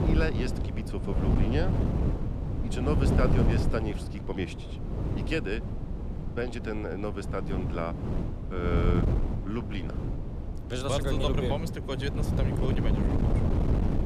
ile jest kibiców w Lublinie i czy nowy stadion jest w stanie ich wszystkich pomieścić. I kiedy będzie ten nowy stadion dla y, Lublina. Weź do Bardzo dobry pomysł, tylko o 19 tam nikogo nie będzie w ratuszu.